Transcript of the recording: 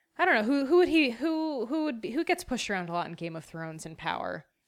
I don't know who, who would he who who would be, who gets pushed around a lot in Game of Thrones in power.